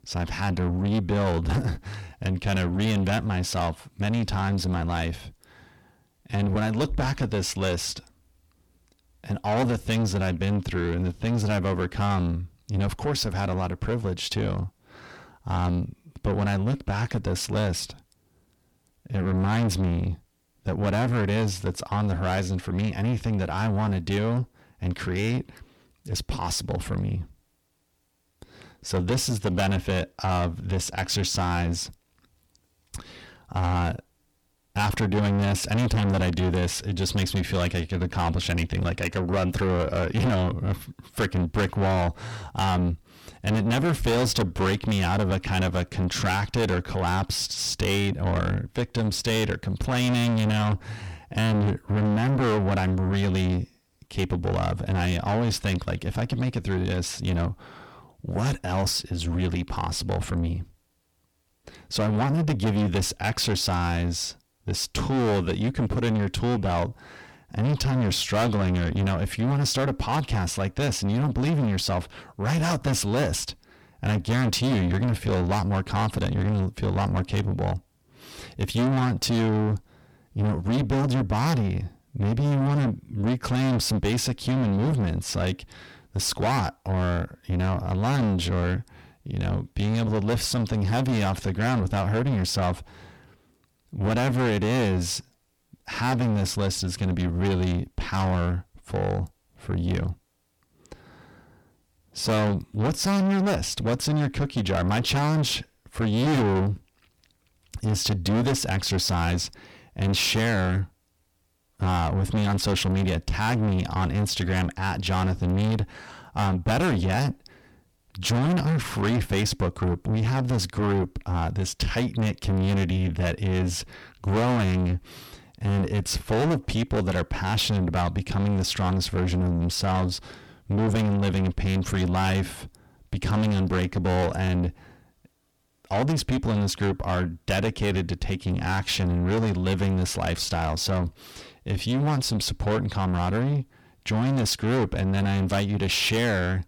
So I've had to rebuild and kind of reinvent myself many times in my life. And when I look back at this list. And all the things that I've been through and the things that I've overcome, you know, of course, I've had a lot of privilege too um, but when I look back at this list, it reminds me that whatever it is that's on the horizon for me, anything that I want to do and create is possible for me so this is the benefit of this exercise uh. After doing this, anytime that I do this, it just makes me feel like I could accomplish anything, like I could run through a, you know, a freaking brick wall. Um, and it never fails to break me out of a kind of a contracted or collapsed state or victim state or complaining, you know, and remember what I'm really capable of. And I always think, like, if I could make it through this, you know, what else is really possible for me? So I wanted to give you this exercise this tool that you can put in your tool belt anytime you're struggling or you know if you want to start a podcast like this and you don't believe in yourself write out this list and i guarantee you you're going to feel a lot more confident you're going to feel a lot more capable if you want to you know rebuild your body maybe you want to reclaim some basic human movements like the squat or you know a lunge or you know being able to lift something heavy off the ground without hurting yourself Whatever it is, having this list is going to be really powerful for you. So, what's on your list? What's in your cookie jar? My challenge for you is to do this exercise and share uh, with me on social media. Tag me on Instagram at Jonathan Mead. Um, better yet, Join our free Facebook group. We have this group, uh, this tight knit community that is growing and it's full of people that are passionate about becoming the strongest version of themselves, moving and living a pain free life, becoming unbreakable. And all these people in this group are dedicated to taking action and really living this lifestyle. So if you want some support and camaraderie, join this group and then I invite you to share